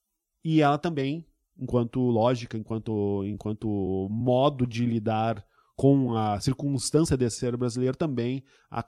E ela também. Enquanto lógica, enquanto, enquanto modo de lidar com a circunstância de ser brasileiro, também